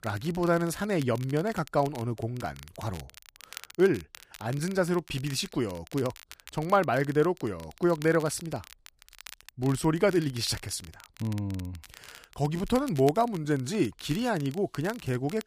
라기보다는 산의 옆면에 가까운 어느 공간, 과로, 을 앉은 자세로 비비듯이 꾸역꾸역 정말 말 그대로 꾸역꾸역 내려갔습니다. 물소리가 들리기 시작했습니다. 음. 거기부터는 뭐가 문제인지 길이 아니고 그냥 계곡의